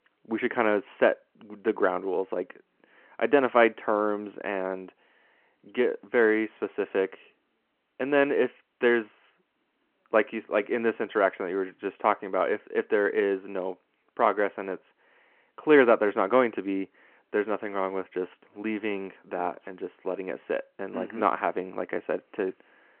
we should kind of set the ground rules, like identified terms, and get very specific. And then if there's like you like in this interaction that you were just talking about, if if there is no progress and it's clear that there's not going to be there's nothing wrong with just leaving that and just letting it sit and like mm-hmm. not having like i said to